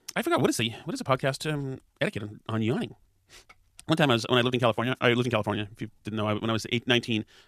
I forgot what is the what is a podcast. Um, etiquette on, on yawning. One time I was when I lived in California I lived in California, if you didn't know I when I was eight nineteen,